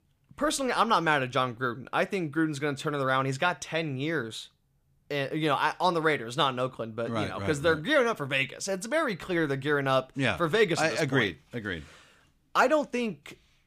personally, I'm not mad at John Gruden. I think Gruden's going to turn it around. He's got 10 years, in, you know, on the Raiders, not in Oakland, but right, you know, because right, right. they're gearing up for Vegas. It's very clear they're gearing up yeah, for Vegas. At I this agreed. Point. Agreed. I don't think